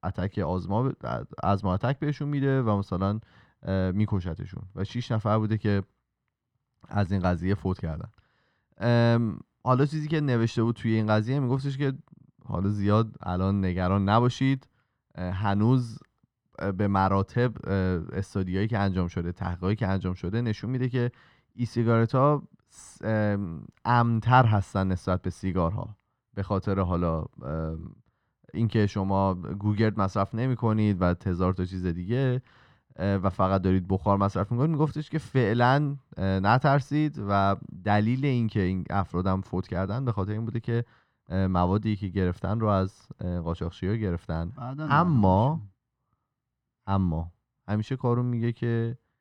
اتک آزما،, آزما اتک بهشون میده و مثلا میکشدشون و شش نفر بوده که از این قضیه فوت کردن حالا چیزی که نوشته بود توی این قضیه میگفتش که حالا زیاد الان نگران نباشید اه هنوز اه به مراتب استادیایی که انجام شده تحقیقی که انجام شده نشون میده که ای سیگارت ها امتر هستن نسبت به سیگار ها به خاطر حالا اینکه شما گوگرد مصرف نمی کنید و تزار تا چیز دیگه و فقط دارید بخار مصرف میکنید میگفتش که فعلا نترسید و دلیل اینکه این, که این افراد هم فوت کردن به خاطر این بوده که موادی ای که گرفتن رو از قاچاقشی ها گرفتن اما نحنشون. اما همیشه کارون میگه